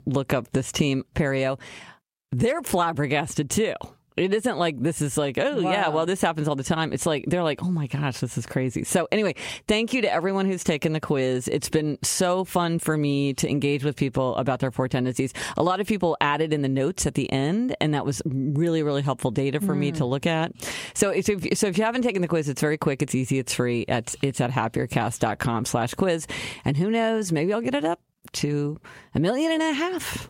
look up this team, Perio, they're flabbergasted too it isn't like this is like oh wow. yeah well this happens all the time it's like they're like oh my gosh this is crazy so anyway thank you to everyone who's taken the quiz it's been so fun for me to engage with people about their four tendencies a lot of people added in the notes at the end and that was really really helpful data for mm. me to look at so if, so if you haven't taken the quiz it's very quick it's easy it's free it's, it's at happiercast.com slash quiz and who knows maybe i'll get it up to a million and a half